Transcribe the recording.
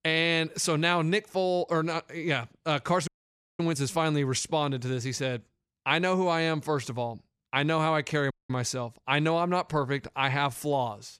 And so now, Nick Foles or not? Yeah, uh, Carson Wentz has finally responded to this. He said, "I know who I am." First of all. I know how I carry myself. I know I'm not perfect. I have flaws,